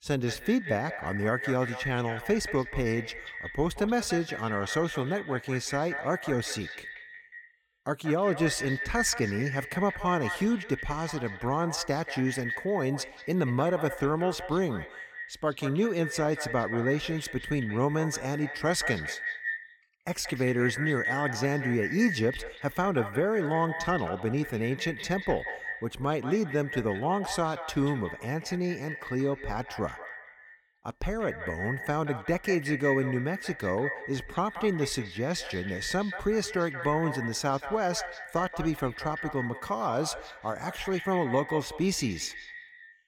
Send us feedback on the Archaeology Channel Facebook page or post a message on our social networking site Archaeoseek. Archaeologists in Tuscany have come upon a huge deposit of bronze statues and coins in the mud of a thermal spring, sparking new insights about relations between Romans and Etruscans. Excavators near Alexandria, Egypt, have found a very long tunnel beneath an ancient temple, which might lead them to the long sought tomb of Antony and Cleopatra. A parrot bone found decades ago in New Mexico is prompting the suggestion that some prehistoric bones in the southwest, thought to be from tropical macaws, are actually from a local species.